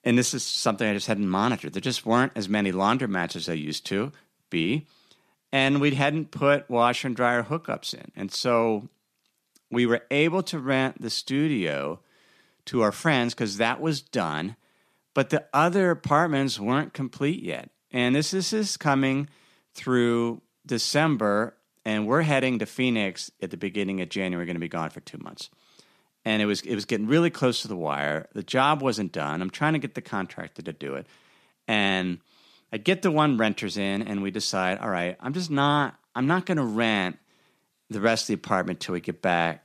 and this is something I just hadn't monitored. There just weren't as many laundromats as there used to be. And we hadn't put washer and dryer hookups in. And so we were able to rent the studio to our friends because that was done. But the other apartments weren't complete yet. And this, this is coming through December. And we're heading to Phoenix at the beginning of January, going to be gone for two months. And it was, it was getting really close to the wire. The job wasn't done. I'm trying to get the contractor to do it. And I get the one renters in and we decide, all right, I'm just not, I'm not going to rent the rest of the apartment till we get back